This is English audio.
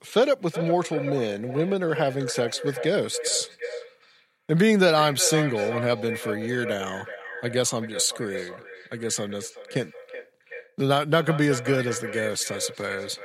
fed up with mortal men. Women are having sex with ghosts, and being that I'm single and have been for a year now, I guess I'm just screwed. I guess I'm just can't not not gonna be as good as the ghosts. I suppose.